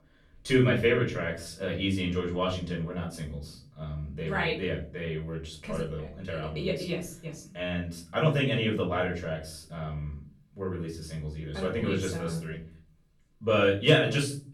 Two of my favorite tracks, uh, Easy and George Washington, were not singles. Um, they right. were, yeah, they were just part of the entire album. Y- yes, yes. And I don't think any of the latter tracks um, were released as singles either. So I, I think it was just so. those three. But yeah, just